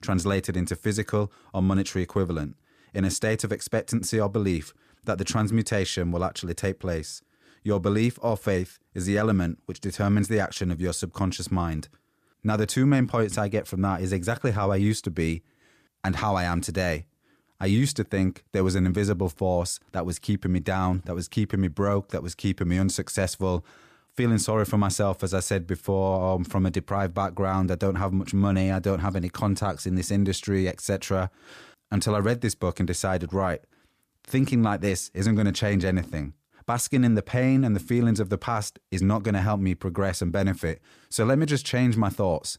translated into physical or monetary equivalent in a state of expectancy or belief that the transmutation will actually take place. Your belief or faith is the element which determines the action of your subconscious mind. Now, the two main points I get from that is exactly how I used to be and how i am today i used to think there was an invisible force that was keeping me down that was keeping me broke that was keeping me unsuccessful feeling sorry for myself as i said before I'm from a deprived background i don't have much money i don't have any contacts in this industry etc until i read this book and decided right thinking like this isn't going to change anything Basking in the pain and the feelings of the past is not going to help me progress and benefit. So let me just change my thoughts.